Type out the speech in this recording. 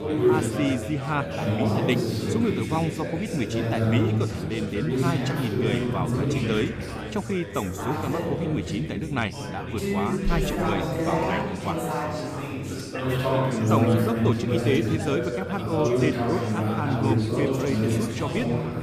Achziha tại Mỹ nhận định, số người tử vong do Covid-19 tại Mỹ có thể lên đến 200.000 người vào tháng 9 tới, trong khi tổng số ca mắc Covid-19 tại nước này đã vượt quá 2 triệu người vào ngày hôm qua. Tổng Giám đốc Tổ chức Y tế Thế giới WHO Tedros Adhanom Ghebreyesus cho biết